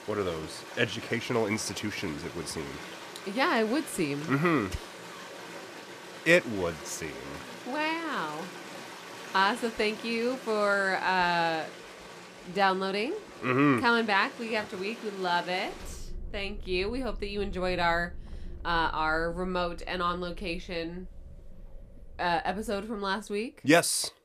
what are those? Educational institutions, it would seem. Yeah, it would seem. Mm-hmm. it would seem. Wow. Uh, so thank you for uh downloading mm-hmm. coming back week after week we love it thank you we hope that you enjoyed our uh our remote and on location uh episode from last week yes